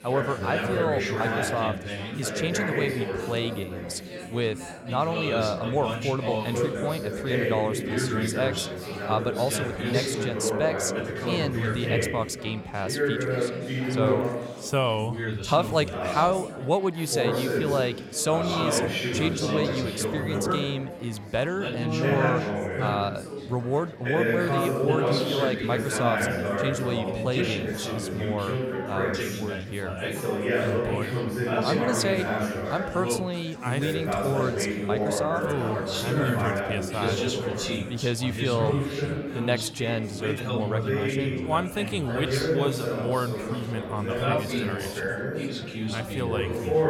However, I feel Microsoft is changing the way we play games with not only a, a more affordable entry point at $300 for the Series X, uh, but also with the next gen specs and with the Xbox Game Pass features. So. So tough like how what would you say do you feel like Sony's change the way you experience game is better and more uh reward award worthy or do you feel like Microsoft's change the way you play games is more uh worthy here Oh boy I'm going to say I'm personally I leaning th- towards Microsoft Oh I'm leaning towards PS5 because you feel the next gen deserves more recognition well i'm thinking which was a more improvement on the previous generation and i feel